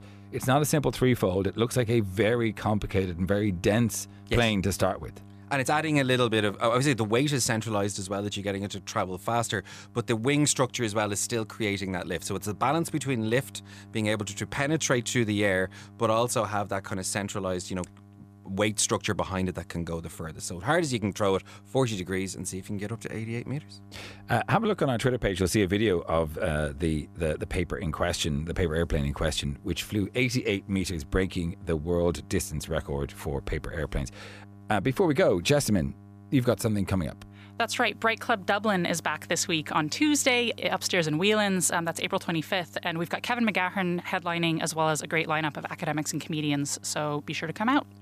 it's not a simple threefold. It looks like a very complicated and very dense yes. plane to start with. And it's adding a little bit of, obviously the weight is centralised as well that you're getting it to travel faster, but the wing structure as well is still creating that lift. So it's a balance between lift, being able to, to penetrate through the air, but also have that kind of centralised, you know, weight structure behind it that can go the furthest. So as hard as you can throw it, 40 degrees and see if you can get up to 88 metres. Uh, have a look on our Twitter page, you'll see a video of uh, the, the, the paper in question, the paper airplane in question, which flew 88 metres, breaking the world distance record for paper airplanes. Uh, before we go, Jessamine, you've got something coming up. That's right. Bright Club Dublin is back this week on Tuesday, upstairs in Whelan's. Um, that's April 25th. And we've got Kevin McGahern headlining, as well as a great lineup of academics and comedians. So be sure to come out.